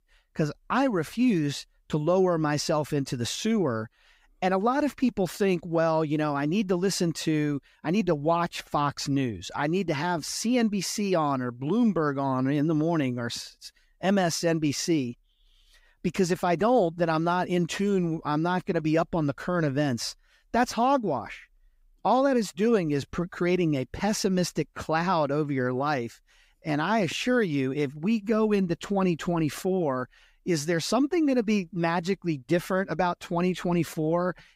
cuz i refuse to lower myself into the sewer and a lot of people think, well, you know, I need to listen to, I need to watch Fox News. I need to have CNBC on or Bloomberg on in the morning or MSNBC. Because if I don't, then I'm not in tune. I'm not going to be up on the current events. That's hogwash. All that is doing is creating a pessimistic cloud over your life. And I assure you, if we go into 2024, is there something going to be magically different about 2024